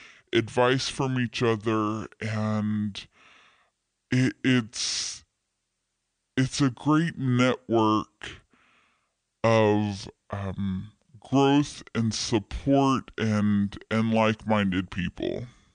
advice from each other, and it, it's, it's a great network. Of um, growth and support and, and like minded people.